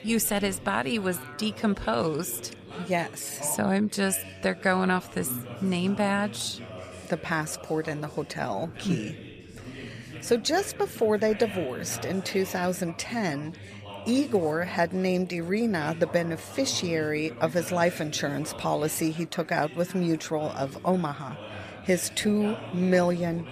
you said his body was decomposed. Yes. So I'm just, they're going off this name badge. The passport and the hotel key. Mm-hmm. So just before they divorced in 2010, Igor had named Irina the beneficiary of his life insurance policy he took out with Mutual of Omaha, his 2 million